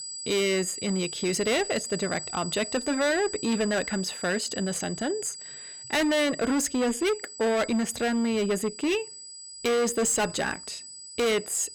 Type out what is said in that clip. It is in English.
is in the accusative. It's the direct object of the verb, even though it comes first in the sentence. And then, русский or иностранные is the subject. It's